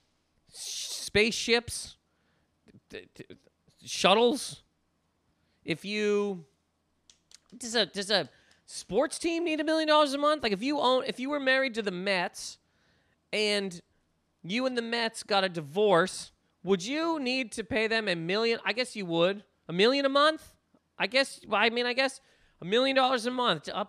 Spaceships, th- th- th- shuttles. If you. Does a, does a sports team need a million dollars a month like if you own if you were married to the mets and you and the mets got a divorce would you need to pay them a million i guess you would a million a month i guess i mean i guess a million dollars a month to